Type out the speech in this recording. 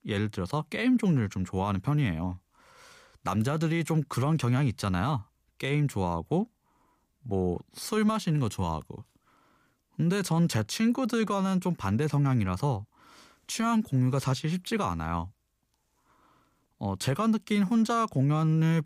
예를 들어서 게임 종류를 좀 좋아하는 편이에요. 남자들이 좀 그런 경향이 있잖아요. 게임 좋아하고 뭐술 마시는 거 좋아하고 근데 전제 친구들과는 좀 반대 성향이라서 취향 공유가 사실 쉽지가 않아요. 어, 제가 느낀 혼자 공연을